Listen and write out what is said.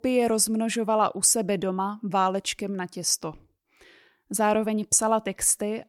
rozmnožovala u sebe doma válečkem na těsto. Zároveň psala texty